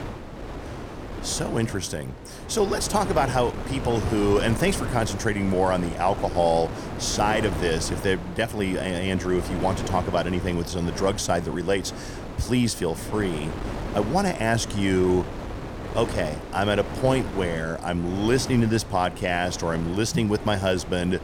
So interesting. So let's talk about how people who and thanks for concentrating more on the alcohol side of this. If they are definitely, Andrew, if you want to talk about anything with us on the drug side that relates, please feel free. I want to ask you. Okay, I'm at a point where I'm listening to this podcast, or I'm listening with my husband,